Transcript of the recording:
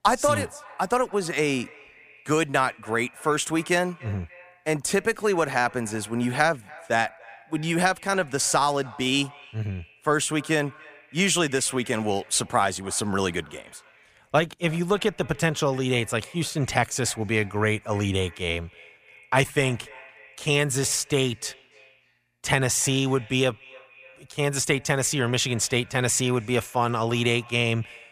thought it, I thought it was a good, not great first weekend. Mm-hmm. And typically what happens is when you have that when you have kind of the solid B mm-hmm. first weekend, usually this weekend will surprise you with some really good games. Like if you look at the potential Elite Eights, like Houston, Texas will be a great Elite Eight game. I think Kansas State, Tennessee would be a Kansas State Tennessee or Michigan State Tennessee would be a fun Elite Eight game.